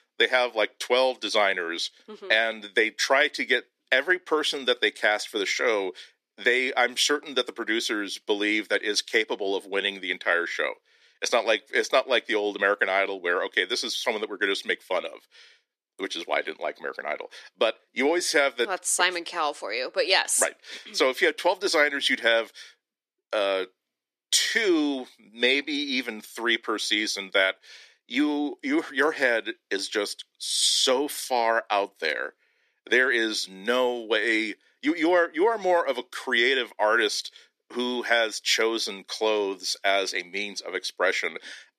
they have like twelve designers mm-hmm. and they try to get every person that they cast for the show. They, I'm certain that the producers believe that is capable of winning the entire show. It's not like it's not like the old American Idol where okay, this is someone that we're gonna just make fun of, which is why I didn't like American Idol. But you always have that well, that's Simon uh, Cowell for you. But yes, right. So if you had twelve designers, you'd have, uh, two, maybe even three per season. That you you your head is just so far out there. There is no way you you are you are more of a creative artist. Who has chosen clothes as a means of expression,